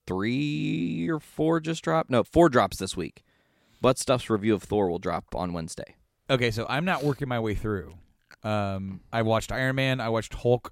three or four just dropped. No, four drops this week. But stuff's review of Thor will drop on Wednesday. Okay, so I'm not working my way through. Um, I watched Iron Man. I watched Hulk